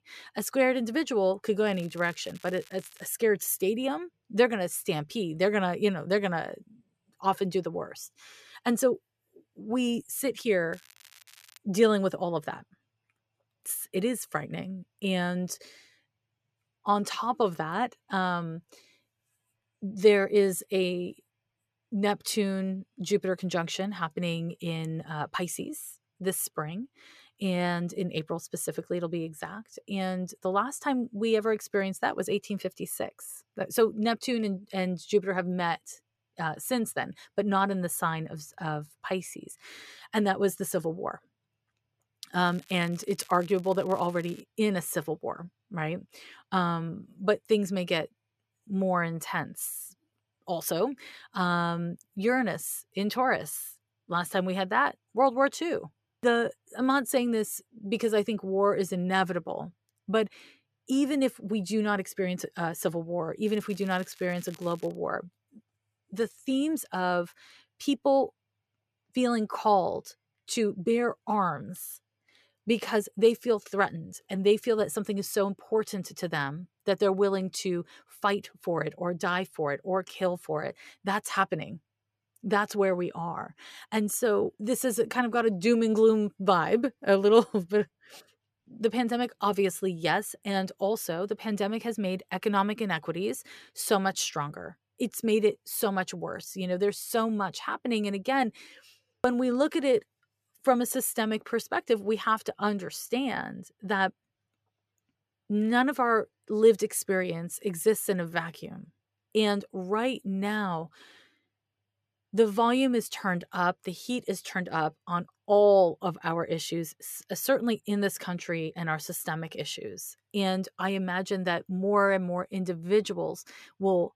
A squared individual could go any direction, but a, a scared stadium, they're gonna stampede. They're gonna, you know, they're gonna often do the worst. And so we sit here dealing with all of that. It's, it is frightening. And on top of that, um, there is a Neptune Jupiter conjunction happening in uh, Pisces. This spring and in April specifically, it'll be exact. And the last time we ever experienced that was 1856. So Neptune and, and Jupiter have met uh, since then, but not in the sign of, of Pisces. And that was the Civil War. Um, and it's arguable that we're already in a Civil War, right? Um, but things may get more intense. Also, um, Uranus in Taurus, last time we had that, World War II the i'm not saying this because i think war is inevitable but even if we do not experience a civil war even if we do not experience a global war the themes of people feeling called to bear arms because they feel threatened and they feel that something is so important to them that they're willing to fight for it or die for it or kill for it that's happening that's where we are and so this has kind of got a doom and gloom vibe a little the pandemic obviously yes and also the pandemic has made economic inequities so much stronger it's made it so much worse you know there's so much happening and again when we look at it from a systemic perspective we have to understand that none of our lived experience exists in a vacuum and right now The volume is turned up, the heat is turned up on all of our issues, certainly in this country and our systemic issues. And I imagine that more and more individuals will